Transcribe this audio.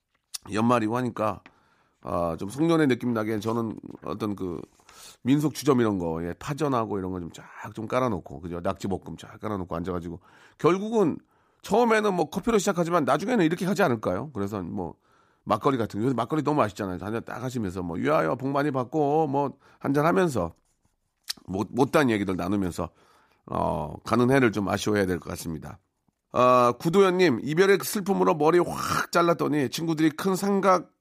연말이 고하니까 아, 좀 성년의 느낌 나게 저는 어떤 그 민속주점 이런 거, 예, 파전하고 이런 거좀쫙좀 좀 깔아놓고, 그죠? 낙지볶음 쫙 깔아놓고 앉아가지고. 결국은, 처음에는 뭐 커피로 시작하지만, 나중에는 이렇게 하지 않을까요? 그래서 뭐, 막걸리 같은, 거. 요새 거. 막걸리 너무 맛있잖아요. 한잔딱 하시면서, 뭐, 유하요, 복 많이 받고, 뭐, 한잔 하면서, 못, 못단 얘기들 나누면서, 어, 가는 해를 좀 아쉬워해야 될것 같습니다. 어, 구도연님 이별의 슬픔으로 머리 확 잘랐더니, 친구들이 큰